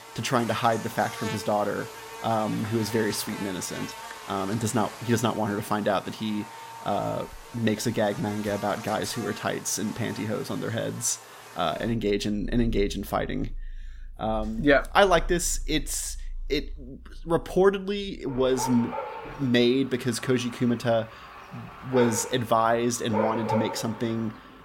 to trying to hide the fact from his daughter, um, who is very sweet and innocent, um, and does not he does not want her to find out that he uh, makes a gag manga about guys who wear tights and pantyhose on their heads uh, and engage in and engage in fighting. Um, yeah, I like this. It's it reportedly was made because Koji Kumata, was advised and wanted to make something